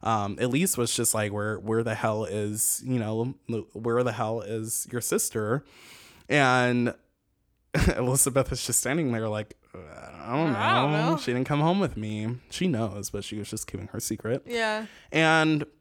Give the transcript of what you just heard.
um least was just like where where the hell is you know where the hell is your sister and Elizabeth is just standing there like I don't, I don't know she didn't come home with me she knows but she was just keeping her secret yeah and